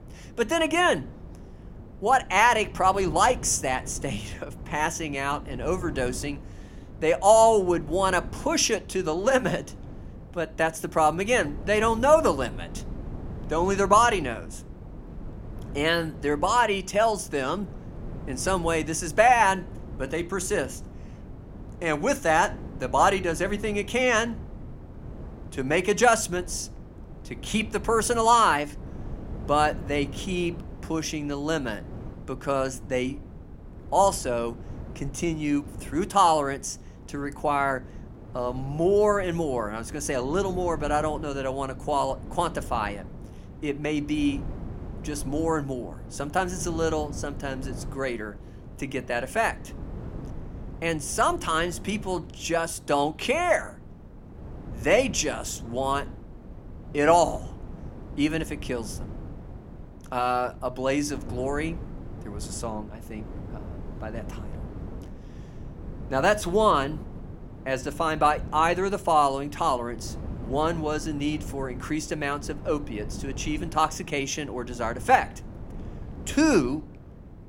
But then again, what addict probably likes that state of passing out and overdosing? They all would want to push it to the limit, but that's the problem again. They don't know the limit, it's only their body knows. And their body tells them, in some way, this is bad. But they persist. And with that, the body does everything it can to make adjustments to keep the person alive, but they keep pushing the limit because they also continue through tolerance to require uh, more and more. And I was gonna say a little more, but I don't know that I wanna quali- quantify it. It may be just more and more. Sometimes it's a little, sometimes it's greater to get that effect. And sometimes people just don't care. They just want it all, even if it kills them. Uh, a Blaze of Glory, there was a song, I think, uh, by that title. Now, that's one, as defined by either of the following tolerance. One was a need for increased amounts of opiates to achieve intoxication or desired effect, two